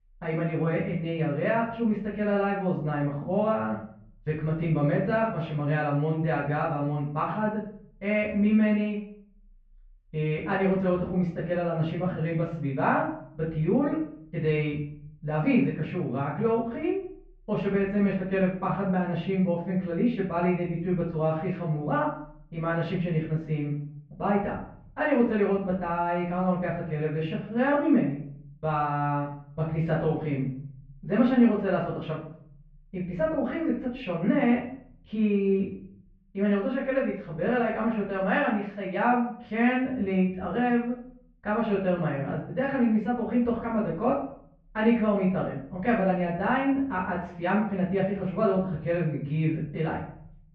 האם אני רואה עיני ירח כשהוא מסתכל עליי ואוזניים אחורה, וקמטים במצח, מה שמראה על המון דאגה והמון פחד אה, ממני. אה, אני רוצה לראות איך הוא מסתכל על אנשים אחרים בסביבה, בטיול, כדי להבין, זה קשור רק לאורחים? או שבעצם יש לכלב פחד מהאנשים באופן כללי שבא לידי ביטוי בצורה הכי חמורה, עם האנשים שנכנסים הביתה. אני רוצה לראות מתי, כמה זמן לוקח הכלב לשחרר ממני בכניסת אורחים. זה מה שאני רוצה לעשות עכשיו. עם כניסת אורחים זה קצת שונה, כי אם אני רוצה שהכלב יתחבר אליי כמה שיותר מהר, אני חייב כן להתערב כמה שיותר מהר. אז בדרך כלל, עם כניסת אורחים תוך כמה דקות, אני כבר מתערב, אוקיי? אבל אני עדיין, הצפייה מבחינתי הכי חשובה זה לראות איך הכלב מגיב אליי.